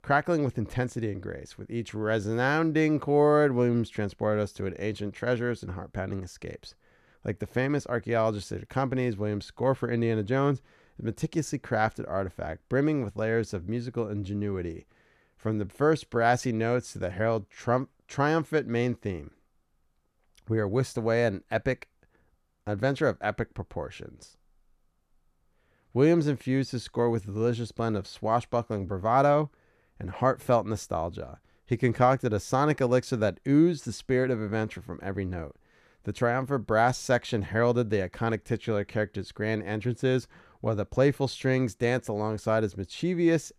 crackling with intensity and grace. With each resounding chord, Williams transported us to an ancient treasures and heart pounding escapes, like the famous archaeologist that accompanies Williams' score for Indiana Jones. a meticulously crafted artifact, brimming with layers of musical ingenuity, from the first brassy notes to the herald Trump- triumphant main theme. We are whisked away at an epic adventure of epic proportions. Williams infused his score with a delicious blend of swashbuckling bravado and heartfelt nostalgia. He concocted a sonic elixir that oozed the spirit of adventure from every note. The triumphant brass section heralded the iconic titular character's grand entrances, while the playful strings danced alongside his mischievous